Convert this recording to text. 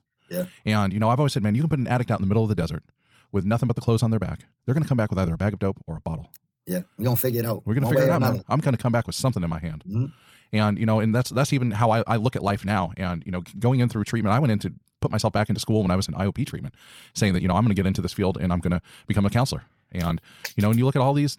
yeah and you know I've always said man you can put an addict out in the middle of the desert with nothing but the clothes on their back they're gonna come back with either a bag of dope or a bottle yeah we're gonna figure it out we're gonna my figure it out man out. I'm gonna come back with something in my hand mmm and you know and that's that's even how I, I look at life now and you know going in through treatment i went in to put myself back into school when i was in iop treatment saying that you know i'm going to get into this field and i'm going to become a counselor and you know and you look at all these